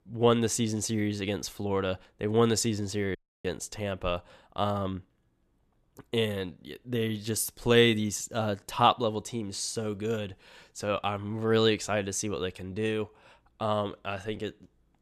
won the season series against florida they won the season series against tampa um, and they just play these uh, top level teams so good so i'm really excited to see what they can do um, i think it